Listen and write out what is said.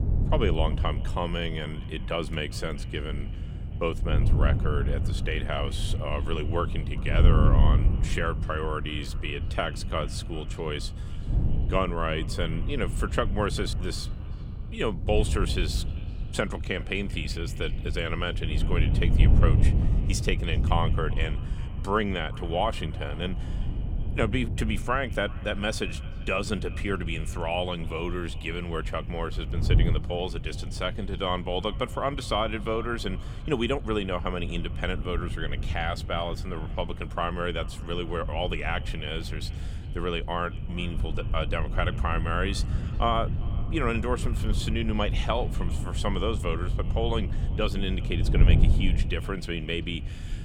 probably a long time coming, and it does make sense given both men's record at the state house, uh, really working together on shared priorities, be it tax cuts, school choice, gun rights, and you know, for Chuck Morris, this, this you know bolsters his central campaign thesis that, as Anna mentioned, he's going to take the approach he's taken in Concord and bring that to Washington, and you know, be, to be frank, that, that message doesn't appear to be enthralling voters given where chuck morris has been sitting in the polls a distant second to don baldock but for undecided voters and you know we don't really know how many independent voters are going to cast ballots in the republican primary that's really where all the action is there's there really aren't meaningful uh, democratic primaries uh, you know an endorsement from sununu might help from for some of those voters but polling doesn't indicate it's going to make a huge difference i mean maybe